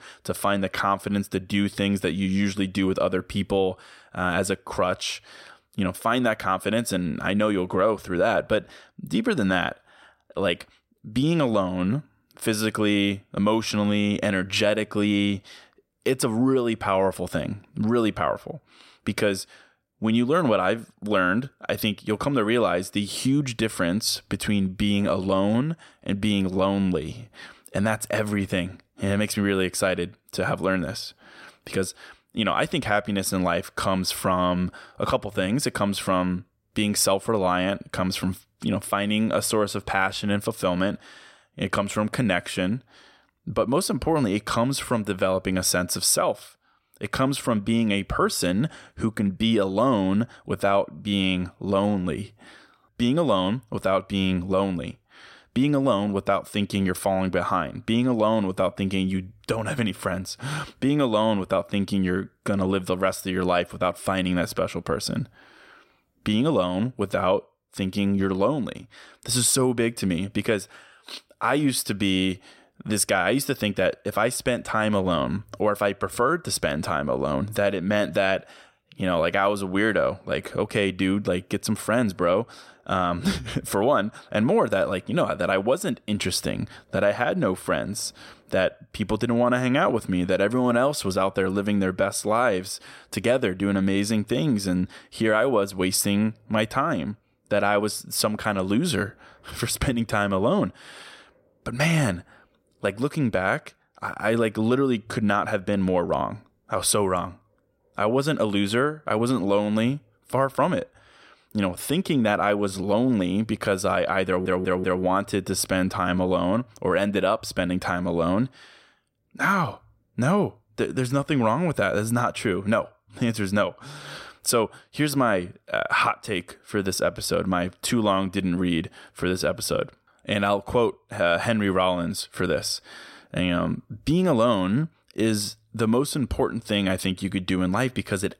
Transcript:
to find the confidence to do things that you usually do with other people uh, as a crutch you know find that confidence and I know you'll grow through that but deeper than that like being alone physically emotionally energetically it's a really powerful thing really powerful because when you learn what I've learned, I think you'll come to realize the huge difference between being alone and being lonely. And that's everything. And it makes me really excited to have learned this. Because, you know, I think happiness in life comes from a couple things. It comes from being self reliant. It comes from you know finding a source of passion and fulfillment. It comes from connection. But most importantly, it comes from developing a sense of self. It comes from being a person who can be alone without being lonely. Being alone without being lonely. Being alone without thinking you're falling behind. Being alone without thinking you don't have any friends. Being alone without thinking you're going to live the rest of your life without finding that special person. Being alone without thinking you're lonely. This is so big to me because I used to be this guy i used to think that if i spent time alone or if i preferred to spend time alone that it meant that you know like i was a weirdo like okay dude like get some friends bro um, for one and more that like you know that i wasn't interesting that i had no friends that people didn't want to hang out with me that everyone else was out there living their best lives together doing amazing things and here i was wasting my time that i was some kind of loser for spending time alone but man like looking back, I, I like literally could not have been more wrong. I was so wrong. I wasn't a loser. I wasn't lonely. Far from it. You know, thinking that I was lonely because I either wanted to spend time alone or ended up spending time alone. No, no, th- there's nothing wrong with that. That's not true. No, the answer is no. So here's my uh, hot take for this episode my too long didn't read for this episode. And I'll quote uh, Henry Rollins for this. And um, being alone is the most important thing I think you could do in life because it